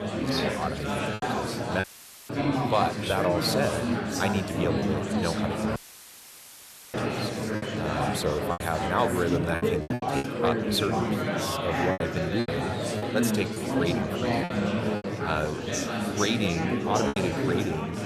these more automated types of methods. But that all said, I need to be able to know how to interact technologies. Um, so, if I have an algorithm that can take up a certain piece of what I've been doing, let's take grading, for example. Uh, grading, automated grading,